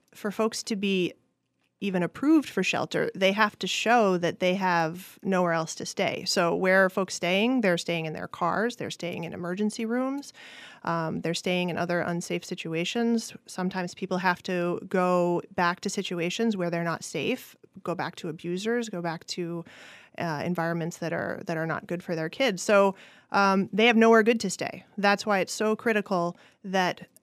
for folks to be even approved for shelter they have to show that they have nowhere else to stay so where are folks staying they're staying in their cars they're staying in emergency rooms um, they're staying in other unsafe situations sometimes people have to go back to situations where they're not safe go back to abusers go back to uh, environments that are that are not good for their kids so um, they have nowhere good to stay that's why it's so critical that